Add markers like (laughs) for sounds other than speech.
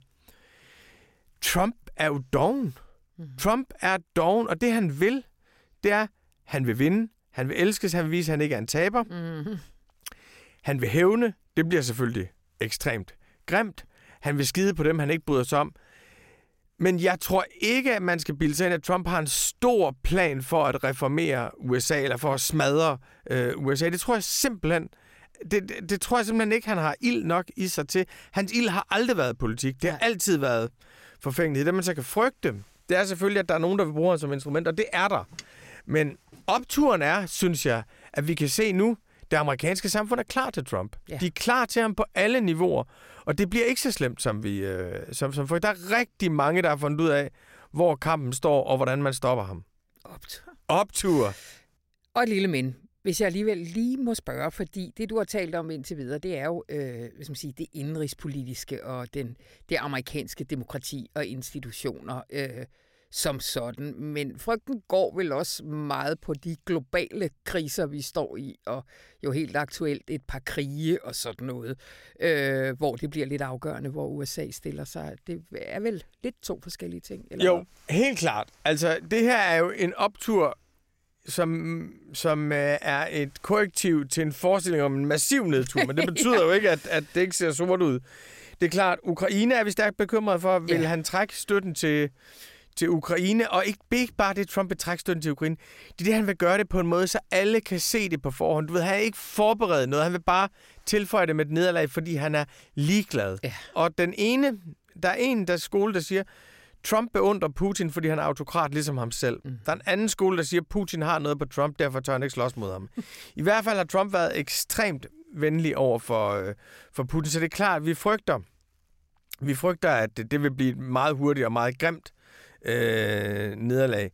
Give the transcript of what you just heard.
Trump er jo dogen. Mm. Trump er dogen, og det han vil, det er, han vil vinde. Han vil elskes, han vil vise, at han ikke er en taber. Mm. Han vil hævne. Det bliver selvfølgelig ekstremt grimt. Han vil skide på dem, han ikke bryder sig om. Men jeg tror ikke, at man skal bilde sig ind, at Trump har en stor plan for at reformere USA, eller for at smadre øh, USA. Det tror jeg simpelthen... Det, det, det tror jeg simpelthen ikke, at han har ild nok i sig til. Hans ild har aldrig været politik. Det har ja. altid været forfængelighed. Det, man så kan frygte, det er selvfølgelig, at der er nogen, der vil bruge ham som instrument, og det er der. Men opturen er, synes jeg, at vi kan se nu, det amerikanske samfund er klar til Trump. Ja. De er klar til ham på alle niveauer, og det bliver ikke så slemt, som vi øh, som, som for. Der er rigtig mange, der har fundet ud af, hvor kampen står og hvordan man stopper ham. Optur. Optur. Og et lille mind, hvis jeg alligevel lige må spørge, fordi det du har talt om indtil videre, det er jo øh, hvis man siger, det indrigspolitiske og den det amerikanske demokrati og institutioner. Øh, som sådan, men frygten går vel også meget på de globale kriser, vi står i, og jo helt aktuelt et par krige og sådan noget, øh, hvor det bliver lidt afgørende, hvor USA stiller sig. Det er vel lidt to forskellige ting. Eller jo, hvad? helt klart. Altså, det her er jo en optur, som som øh, er et korrektiv til en forestilling om en massiv nedtur, (laughs) ja. men det betyder jo ikke, at, at det ikke ser sort ud. Det er klart, at Ukraine er vi stærkt bekymrede for. Vil ja. han trække støtten til til Ukraine, og ikke bare det, Trump vil trække støtten til Ukraine. Det er det, han vil gøre det på en måde, så alle kan se det på forhånd. Du ved, han ikke forberedt noget. Han vil bare tilføje det med et nederlag, fordi han er ligeglad. Ja. Og den ene, der er en der er skole, der siger, Trump beundrer Putin, fordi han er autokrat, ligesom ham selv. Mm. Der er en anden skole, der siger, Putin har noget på Trump, derfor tør han ikke slås mod ham. (laughs) I hvert fald har Trump været ekstremt venlig over for, for Putin, så det er klart, at vi frygter. Vi frygter, at det vil blive meget hurtigt og meget grimt, Øh, nederlag.